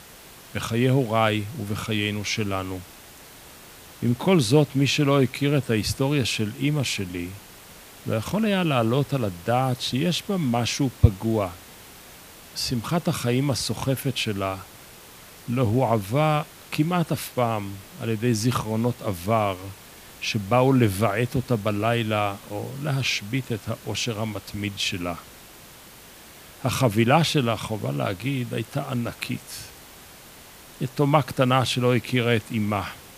בחיי הוריי ובחיינו שלנו. עם כל זאת, מי שלא הכיר את ההיסטוריה של אמא שלי, לא יכול היה לעלות על הדעת שיש בה משהו פגוע. שמחת החיים הסוחפת שלה לא הועבה כמעט אף פעם על ידי זיכרונות עבר שבאו לבעט אותה בלילה או להשבית את האושר המתמיד שלה. החבילה שלה, חובה להגיד, הייתה ענקית. יתומה קטנה שלא הכירה את אמה,